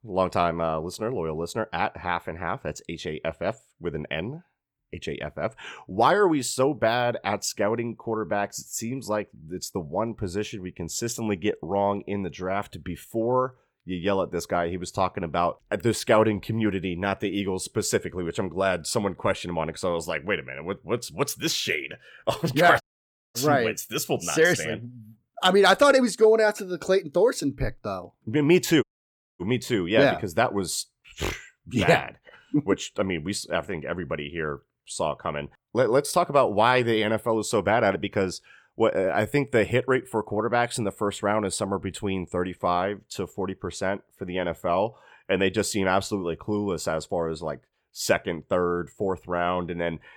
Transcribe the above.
long time uh, listener, loyal listener at Half and Half. That's H-A-F-F with an N. H-A-F-F, why are we so bad at scouting quarterbacks? It seems like it's the one position we consistently get wrong in the draft before you yell at this guy. He was talking about the scouting community, not the Eagles specifically, which I'm glad someone questioned him on it because I was like, wait a minute, what's what's this shade of yeah, Carson right. Wentz? This will not Seriously. stand. I mean, I thought he was going after the Clayton Thorson pick, though. Me too, me too. Yeah, yeah. because that was bad, yeah. which, I mean, we I think everybody here saw coming. Let's talk about why the NFL is so bad at it, because what I think the hit rate for quarterbacks in the first round is somewhere between thirty-five to forty percent for the NFL. And they just seem absolutely clueless as far as like second, third, fourth round. And then